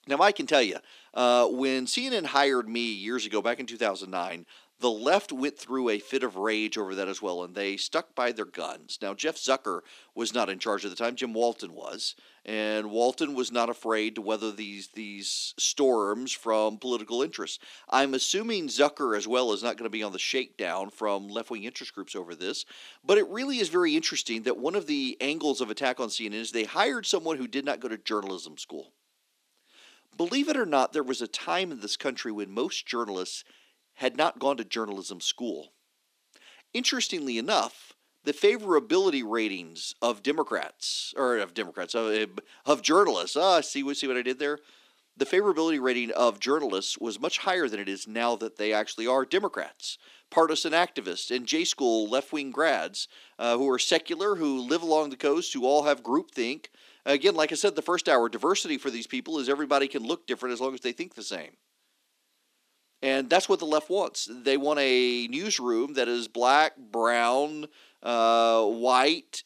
Now I can tell you, uh, when CNN hired me years ago, back in 2009. The left went through a fit of rage over that as well, and they stuck by their guns. Now Jeff Zucker was not in charge at the time; Jim Walton was, and Walton was not afraid to weather these these storms from political interests. I'm assuming Zucker as well is not going to be on the shakedown from left wing interest groups over this. But it really is very interesting that one of the angles of attack on CNN is they hired someone who did not go to journalism school. Believe it or not, there was a time in this country when most journalists had not gone to journalism school. Interestingly enough, the favorability ratings of Democrats, or of Democrats, of, of journalists, uh, see, see what I did there? The favorability rating of journalists was much higher than it is now that they actually are Democrats. Partisan activists and J-school left-wing grads uh, who are secular, who live along the coast, who all have group think. Again, like I said, the first hour diversity for these people is everybody can look different as long as they think the same and that's what the left wants they want a newsroom that is black brown uh, white